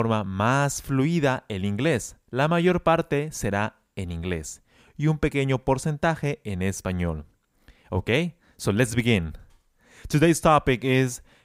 más fluida el inglés. La mayor parte será en inglés y un pequeño porcentaje en español. Okay, so let's begin. today's topic is